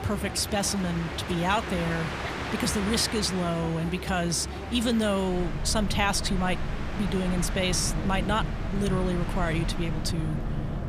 perfect specimen to be out there because the risk is low and because even though some tasks you might be doing in space might not literally require you to be able to,